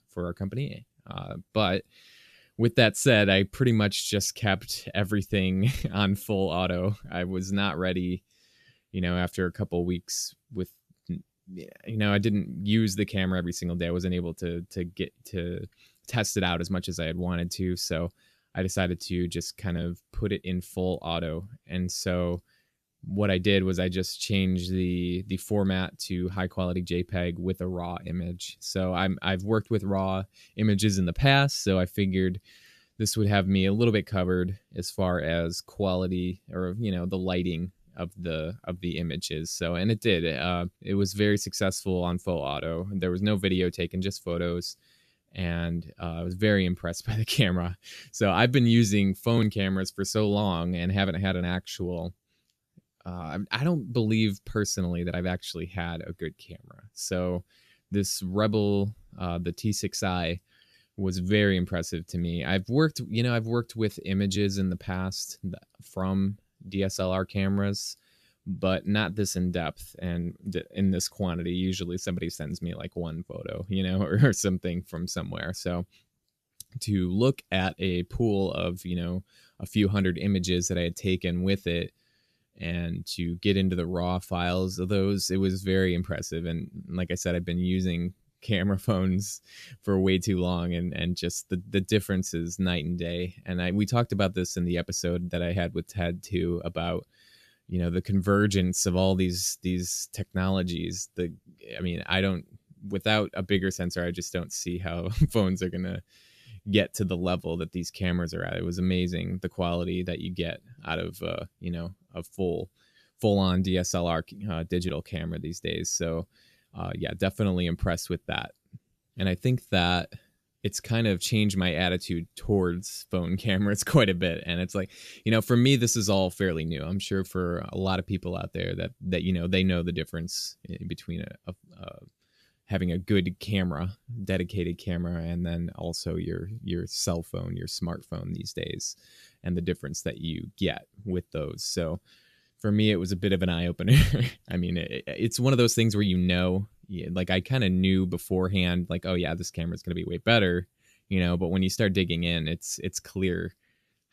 for our company uh, but with that said i pretty much just kept everything on full auto i was not ready you know after a couple of weeks with you know i didn't use the camera every single day i wasn't able to to get to test it out as much as i had wanted to so I decided to just kind of put it in full auto and so what i did was i just changed the the format to high quality jpeg with a raw image so I'm, i've worked with raw images in the past so i figured this would have me a little bit covered as far as quality or you know the lighting of the of the images so and it did uh it was very successful on full auto there was no video taken just photos and uh, i was very impressed by the camera so i've been using phone cameras for so long and haven't had an actual uh, i don't believe personally that i've actually had a good camera so this rebel uh, the t6i was very impressive to me i've worked you know i've worked with images in the past from dslr cameras but not this in depth. And in this quantity, usually, somebody sends me like one photo, you know, or something from somewhere. So, to look at a pool of, you know a few hundred images that I had taken with it and to get into the raw files of those, it was very impressive. And, like I said, I've been using camera phones for way too long and, and just the the differences night and day. And i we talked about this in the episode that I had with Ted too about, you know the convergence of all these these technologies. The, I mean, I don't without a bigger sensor. I just don't see how phones are gonna get to the level that these cameras are at. It was amazing the quality that you get out of, uh, you know, a full, full on DSLR uh, digital camera these days. So, uh, yeah, definitely impressed with that. And I think that. It's kind of changed my attitude towards phone cameras quite a bit and it's like you know for me this is all fairly new. I'm sure for a lot of people out there that that you know they know the difference between a, a, a having a good camera dedicated camera and then also your your cell phone, your smartphone these days and the difference that you get with those. so for me it was a bit of an eye-opener I mean it, it's one of those things where you know, yeah, like I kind of knew beforehand, like oh yeah, this camera is going to be way better, you know. But when you start digging in, it's it's clear